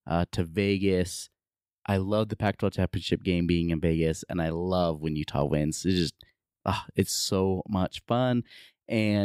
uh, to Vegas. I love the Pac 12 Championship game being in Vegas, and I love when Utah wins. It's just uh, it's so much fun.